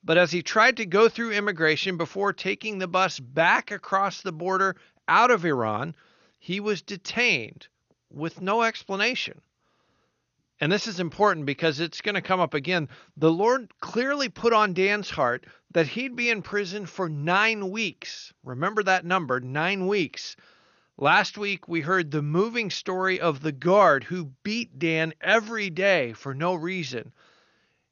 But as he tried to go through immigration before taking the bus back across the border out of Iran, he was detained with no explanation. And this is important because it's going to come up again. The Lord clearly put on Dan's heart that he'd be in prison for 9 weeks. Remember that number, 9 weeks. Last week we heard the moving story of the guard who beat Dan every day for no reason.